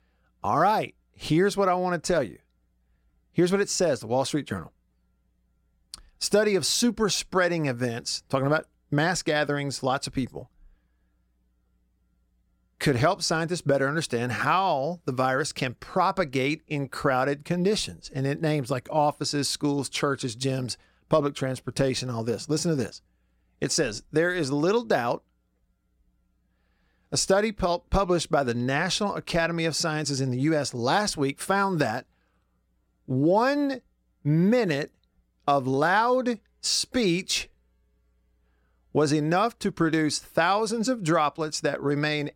All right. Here's what I want to tell you. Here's what it says The Wall Street Journal. Study of super spreading events, talking about mass gatherings, lots of people, could help scientists better understand how the virus can propagate in crowded conditions. And it names like offices, schools, churches, gyms, public transportation, all this. Listen to this. It says, there is little doubt. A study published by the National Academy of Sciences in the U.S. last week found that one minute of loud speech was enough to produce thousands of droplets that remain